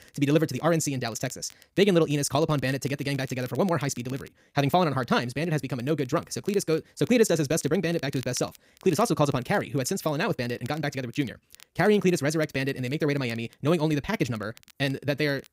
to be delivered to the RNC in Dallas, Texas. Big and little Enos call upon Bandit to get the gang back together for one more high speed delivery. Having fallen on hard times, Bandit has become a no good drunk, so Cletus, go- so Cletus does his best to bring Bandit back to his best self. Cletus also calls upon Carrie, who had since fallen out with Bandit and gotten back together with Junior. Carrying Cletus Resurrect, bandit, and they make their way to Miami, knowing only the package number, and that they are